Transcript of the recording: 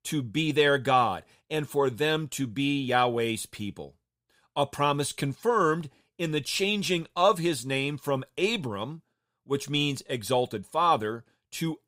to be their God and for them to be Yahweh's people. A promise confirmed in the changing of his name from Abram, which means exalted father, to